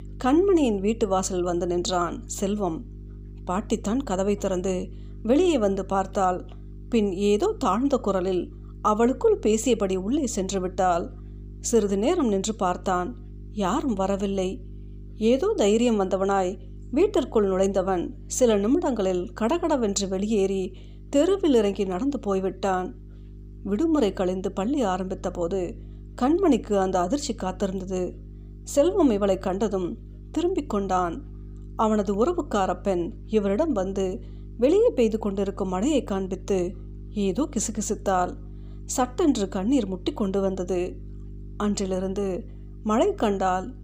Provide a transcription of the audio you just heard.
கண்மணியின் வீட்டு வாசல் வந்து நின்றான் செல்வம் பாட்டித்தான் கதவை திறந்து வெளியே வந்து பார்த்தாள் பின் ஏதோ தாழ்ந்த குரலில் அவளுக்குள் பேசியபடி உள்ளே சென்று விட்டால் சிறிது நேரம் நின்று பார்த்தான் யாரும் வரவில்லை ஏதோ தைரியம் வந்தவனாய் வீட்டிற்குள் நுழைந்தவன் சில நிமிடங்களில் கடகடவென்று வெளியேறி தெருவில் இறங்கி நடந்து போய்விட்டான் விடுமுறை கழிந்து பள்ளி ஆரம்பித்தபோது கண்மணிக்கு அந்த அதிர்ச்சி காத்திருந்தது செல்வம் இவளை கண்டதும் திரும்பிக் கொண்டான் அவனது உறவுக்கார பெண் இவரிடம் வந்து வெளியே பெய்து கொண்டிருக்கும் மழையை காண்பித்து ஏதோ கிசுகிசுத்தாள் சட்டென்று கண்ணீர் முட்டி கொண்டு வந்தது அன்றிலிருந்து மழை கண்டால்